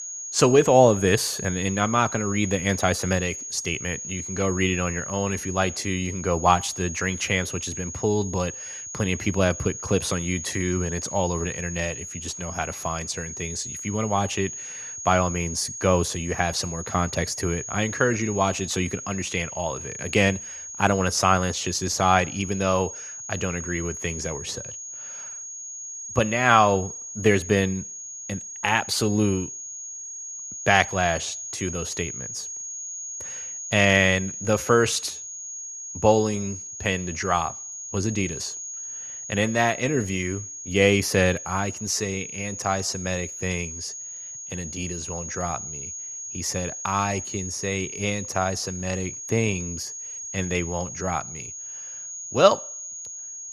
so, with all of this, and, and I'm not going to read the anti Semitic statement. You can go read it on your own if you like to. You can go watch the Drink Champs, which has been pulled, but plenty of people have put clips on YouTube and it's all over the internet if you just know how to find certain things. So if you want to watch it, by all means, go so you have some more context to it. I encourage you to watch it so you can understand all of it. Again, I don't want to silence, just decide, even though I don't agree with things that were said. But now there's been an absolute backlash to those statements. And the first bowling pin to drop was Adidas. And in that interview, Ye said, I can say anti-Semitic things and Adidas won't drop me. He said, I can say anti-Semitic things and they won't drop me. Well,